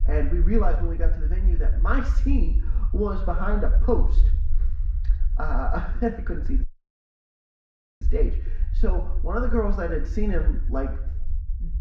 And we realized when we got to the venue that my seat was behind a post uh, and I couldn't see the stage. So one of the girls that had seen him, like,